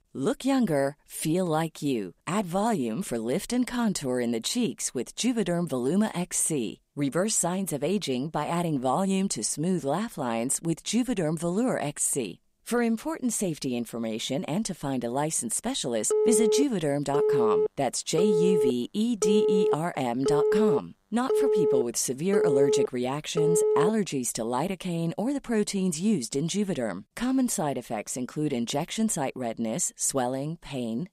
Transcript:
Look younger, feel like you. Add volume for lift and contour in the cheeks with Juvederm Voluma XC. Reverse signs of aging by adding volume to smooth laugh lines with Juvederm Volure XC. For important safety information and to find a licensed specialist, visit juvederm.com. That's J-U-V-E-D-E-R-M.com. Not for people with severe allergic reactions, allergies to lidocaine or the proteins used in Juvederm. Common side effects include injection site redness, swelling, pain,